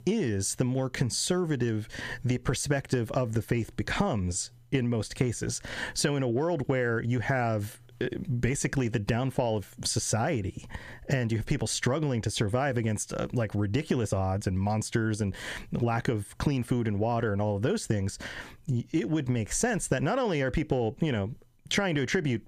is, the more conservative the perspective of the faith becomes in most cases. So, in a world where you have basically the downfall of society, and you have people struggling to survive against uh, like ridiculous odds and monsters and lack of clean food and water and all of those things. Y- it would make sense that not only are people, you know, trying to attribute